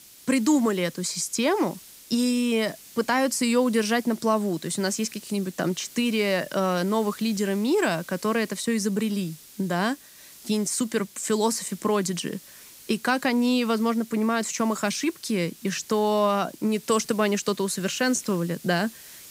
придумали эту систему и пытаются ее удержать на плаву, то есть у нас есть какие-нибудь там четыре новых лидера мира, которые это все изобрели, да, какие-нибудь суперфилософы, продиджи, и как они, возможно, понимают, в чем их ошибки и что не то, чтобы они что-то усовершенствовали, да,